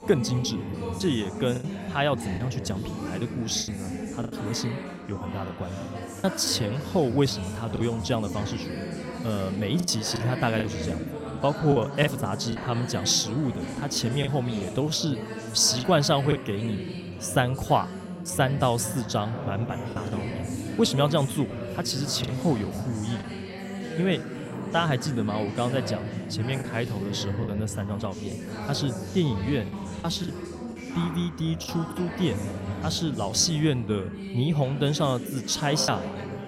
更精致了。这也跟他要怎么样去讲品牌的故事呢？它的核心有很大的关联。那前后为什么他都用这样的方式处理？呃，每一期其实他大概都是这样子，包括《F》杂志他们讲食物的，他前面后面也都是习惯上会给你三跨三到四张满版的大照片。为什么要这样做？它其实前后有呼应的，因为大家还记得吗？我刚刚在讲前面开头的时候的那三张照片，它是电影院，它是。DVD 出租店，它是老戏院的霓虹灯上的字拆下来